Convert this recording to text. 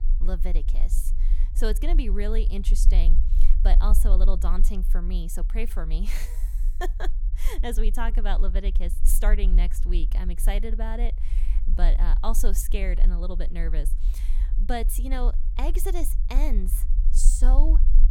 Leviticus. So it's going to be really interesting, but also a little daunting for me, so pray for me. as we talk about leviticus starting next week i'm excited about it but uh, also scared and a little bit nervous but you know exodus ends so